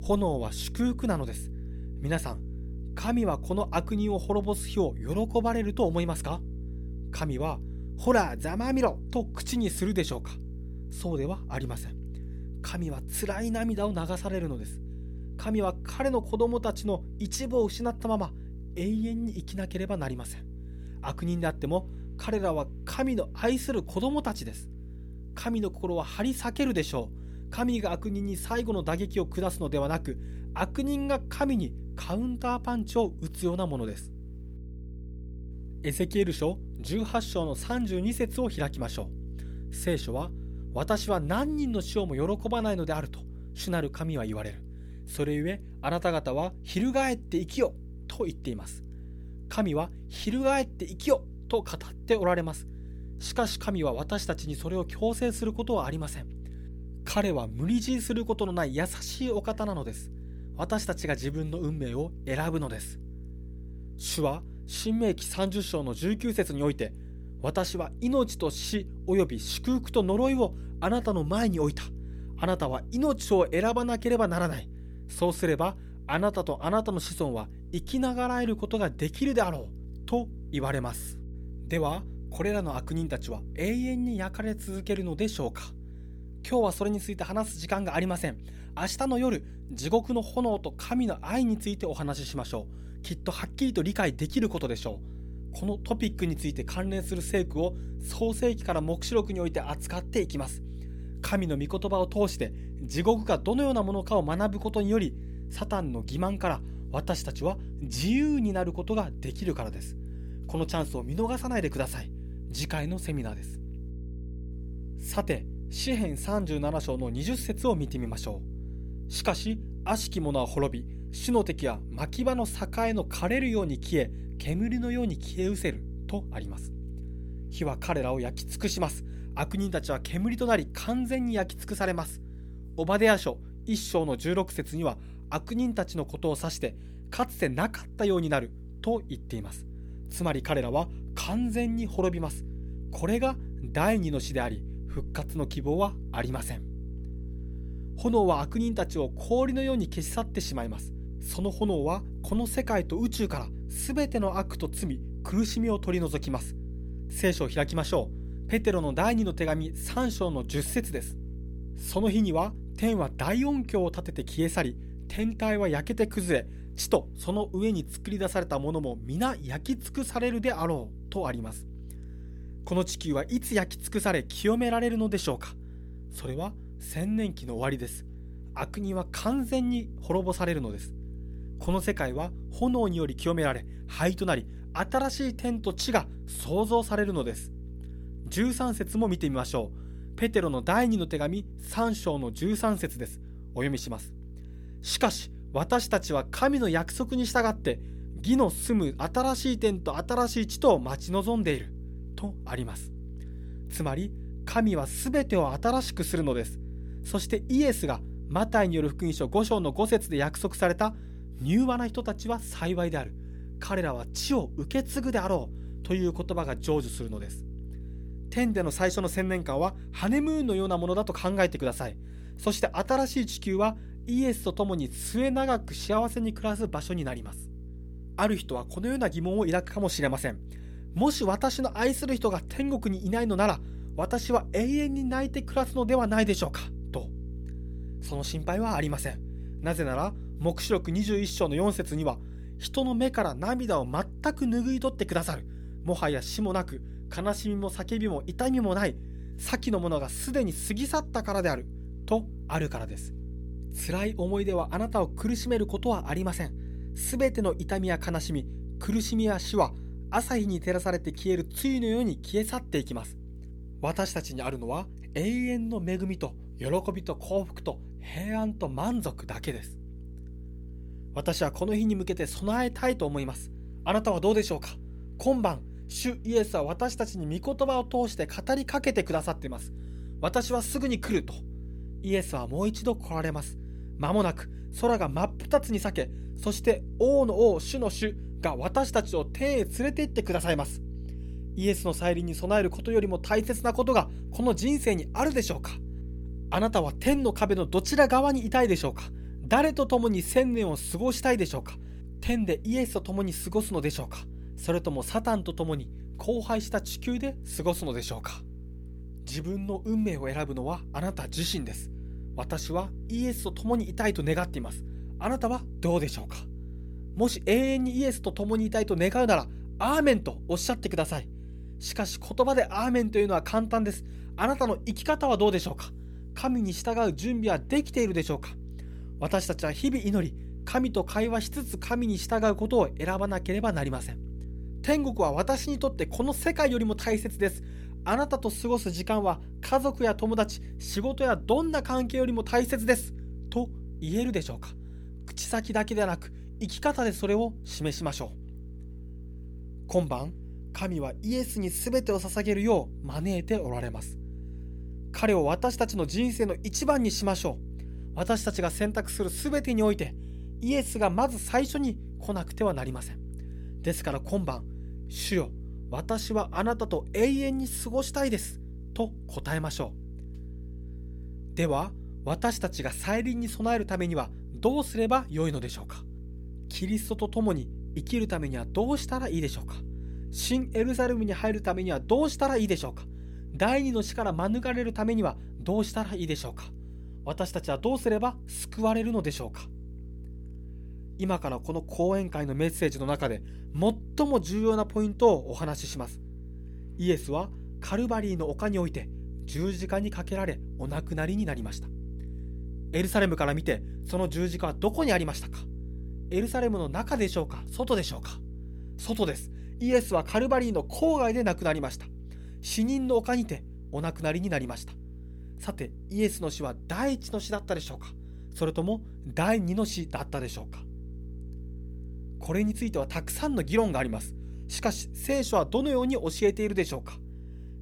炎は祝福なのです皆さん神はこの悪人を滅ぼす日を喜ばれると思いますか神はほらざまみろと口にするでしょうかそうではありません神は辛い涙を流されるのです神は彼の子供たちの一部を失ったまま、永遠に生きなければなりません。悪人であっても、彼らは神の愛する子供たちです。神の心は張り裂けるでしょう。神が悪人に最後の打撃を下すのではなく、悪人が神にカウンターパンチを打つようなものです。エゼキエル書18章の32節を開きましょう。聖書は、私は何人の死をも喜ばないのであると主なる神は言われる。それゆえ、あなた方は、翻って生きよと言っています。神は、翻って生きよと語っておられます。しかし、神は私たちにそれを強制することはありません。彼は無理強いすることのない優しいお方なのです。私たちが自分の運命を選ぶのです。主は、新明期30章の19節において、私は命と死、および祝福と呪いをあなたの前に置いた。あなたは命を選ばなければならない。そうすればあなたとあなたの子孫は生きながらえることができるであろうと言われますではこれらの悪人たちは永遠に焼かれ続けるのでしょうか今日はそれについて話す時間がありません明日の夜地獄の炎と神の愛についてお話ししましょうきっとはっきりと理解できることでしょうこのトピックについて関連する聖句を創世記から黙示録において扱っていきます神の御言葉を通して地獄がどのようなものかを学ぶことにより、サタンの欺瞞から私たちは自由になることができるからです。このチャンスを見逃さないでください。次回のセミナーです。さて、篇三37章の20節を見てみましょう。しかし、悪しき者は滅び、主の敵は牧場の栄えの枯れるように消え、煙のように消え失せるとあります。火は彼らを焼き尽くします。悪人たちは煙となり完全に焼き尽くされますオバデア書1章の16節には悪人たちのことを指してかつてなかったようになると言っていますつまり彼らは完全に滅びますこれが第二の死であり復活の希望はありません炎は悪人たちを氷のように消し去ってしまいますその炎はこの世界と宇宙からすべての悪と罪苦しみを取り除きます聖書を開きましょうペテロの第2の手紙3章の10節です。その日には天は大音響を立てて消え去り、天体は焼けて崩れ、地とその上に作り出されたものもみな焼き尽くされるであろうとあります。この地球はいつ焼き尽くされ清められるのでしょうか。それは千年期の終わりです。悪人は完全に滅ぼされるのです。この世界は炎により清められ灰となり新しい天と地が創造されるのです。13節も見てみましょうペテロの第2の手紙3章の13節ですお読みしますしかし私たちは神の約束に従って義の住む新しい天と新しい地とを待ち望んでいるとありますつまり神はすべてを新しくするのですそしてイエスがマタイによる福音書5章の5節で約束された柔和な人たちは幸いである彼らは地を受け継ぐであろうという言葉が成就するのです天での最初の千年間はハネムーンのようなものだと考えてください。そして新しい地球はイエスと共に末長く幸せに暮らす場所になります。ある人はこのような疑問を抱くかもしれません。もし私の愛する人が天国にいないのなら、私は永遠に泣いて暮らすのではないでしょうか、と。その心配はありません。なぜなら、目視録21章の4節には、人の目から涙を全く拭い取ってくださる。もはや死もなく、悲しみも叫びも痛みもない、先のものがすでに過ぎ去ったからである、とあるからです。辛い思い出はあなたを苦しめることはありません。すべての痛みや悲しみ、苦しみや死は朝日に照らされて消えるつのように消え去っていきます。私たちにあるのは永遠の恵みと喜びと幸福と平安と満足だけです。私はこの日に向けて備えたいと思います。あなたはどうでしょうか今晩、主イエスは私たちに御言葉を通して語りかけてくださっています。私はすぐに来ると。イエスはもう一度来られます。間もなく空が真っ二つに裂け、そして王の王、主の主が私たちを天へ連れて行ってくださいます。イエスの再臨に備えることよりも大切なことがこの人生にあるでしょうかあなたは天の壁のどちら側にいたいでしょうか誰と共に千年を過ごしたいでしょうか天でイエスと共に過ごすのでしょうかそれとともサタンと共にしした地球でで過ごすのでしょうか自分の運命を選ぶのはあなた自身です。私はイエスと共にいたいと願っています。あなたはどうでしょうかもし永遠にイエスと共にいたいと願うなら、アーメンとおっしゃってください。しかし言葉でアーメンというのは簡単です。あなたの生き方はどうでしょうか神に従う準備はできているでしょうか私たちは日々祈り、神と会話しつつ神に従うことを選ばなければなりません。天国は私にとってこの世界よりも大切です。あなたと過ごす時間は家族や友達、仕事やどんな関係よりも大切です。と言えるでしょうか口先だけではなく生き方でそれを示しましょう。今晩、神はイエスに全てを捧げるよう招いておられます。彼を私たちの人生の一番にしましょう。私たちが選択する全てにおいてイエスがまず最初に来なくてはなりません。ですから今晩、主よ、私はあなたと永遠に過ごしたいですと答えましょうでは私たちが再臨に備えるためにはどうすればよいのでしょうかキリストと共に生きるためにはどうしたらいいでしょうか新エルザルムに入るためにはどうしたらいいでしょうか第二の死から免れるためにはどうしたらいいでしょうか私たちはどうすれば救われるのでしょうか今からこののの講演会のメッセージの中で、最も重要なポイエスはカルバリーの丘において十字架にかけられお亡くなりになりましたエルサレムから見てその十字架はどこにありましたかエルサレムの中でしょうか外でしょうか外ですイエスはカルバリーの郊外で亡くなりました死人の丘にてお亡くなりになりましたさてイエスの死は第一の死だったでしょうかそれとも第二の死だったでしょうかこれについてはたくさんの議論があります。しかし、聖書はどのように教えているでしょうか